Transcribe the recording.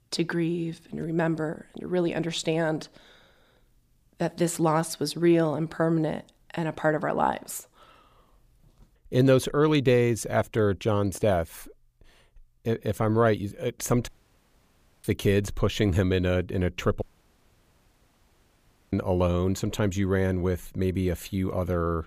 to grieve and remember and really understand that this loss was real and permanent and a part of our lives. In those early days after John's death, if I'm right, sometimes the kids pushing him in a, in a triple ran alone. Sometimes you ran with maybe a few other